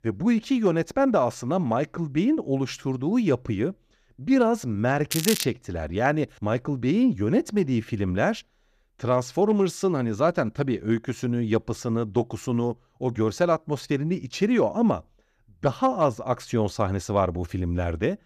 Ve bu iki yönetmen de aslında Michael Bay'in oluşturduğu yapıyı biraz merkeze çektiler. Yani Michael Bay'in yönetmediği filmler Transformers'ın hani zaten tabii öyküsünü, yapısını, dokusunu, o görsel atmosferini içeriyor ama daha az aksiyon sahnesi var bu filmlerde.